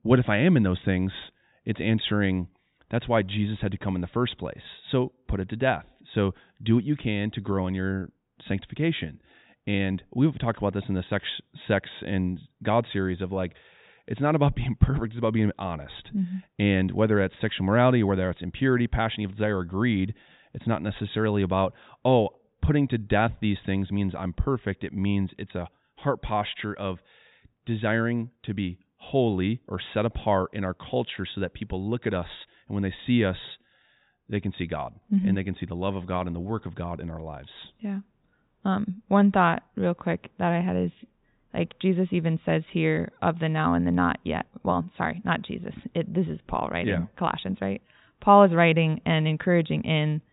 what if i am in those things it's answering that's why jesus had to come in the first place so put it to death so do what you can to grow in your sanctification and we've talked about this in the sex sex and god series of like it's not about being perfect. It's about being honest. Mm-hmm. And whether it's sexual morality, whether it's impurity, passion, desire, or greed, it's not necessarily about, oh, putting to death these things means I'm perfect. It means it's a heart posture of desiring to be holy or set apart in our culture so that people look at us. And when they see us, they can see God mm-hmm. and they can see the love of God and the work of God in our lives. Yeah. Um, one thought, real quick, that I had is, like Jesus even says here of the now and the not yet. Well, sorry, not Jesus. It, this is Paul writing, yeah. Colossians, right? Paul is writing and encouraging in